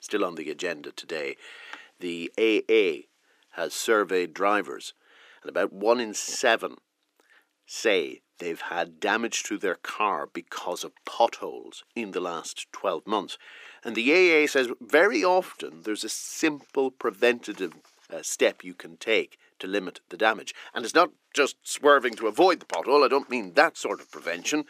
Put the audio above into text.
still on the agenda today, the AA has surveyed drivers, and about one in seven say they've had damage to their car because of potholes in the last 12 months. And the AA says very often there's a simple preventative uh, step you can take to limit the damage. And it's not just swerving to avoid the pothole, I don't mean that sort of prevention